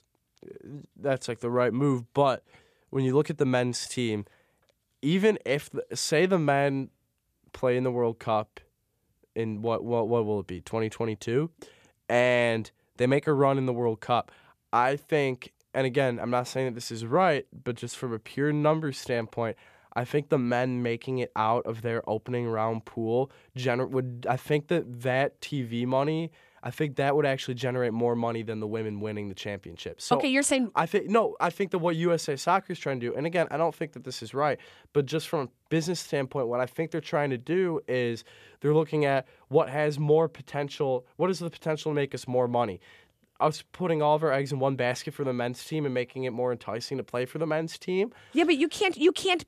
that's like the right move. But when you look at the men's team, even if the, say the men play in the World Cup, in what what what will it be 2022, and they make a run in the World Cup, I think. And again, I'm not saying that this is right, but just from a pure numbers standpoint. I think the men making it out of their opening round pool gener- would I think that that TV money I think that would actually generate more money than the women winning the championship. So, okay, you're saying I think no, I think that what USA Soccer is trying to do and again, I don't think that this is right, but just from a business standpoint what I think they're trying to do is they're looking at what has more potential, what is the potential to make us more money i was putting all of our eggs in one basket for the men's team and making it more enticing to play for the men's team yeah but you can't you can't